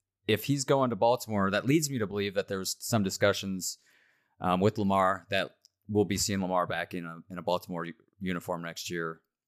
if he's going to Baltimore, that leads me to believe that there's some discussions um, with Lamar that we'll be seeing Lamar back in a in a Baltimore uniform next year,